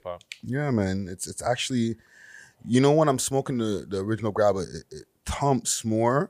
yeah man it's it's actually you know when i'm smoking the, the original grabber it, it thumps more mm.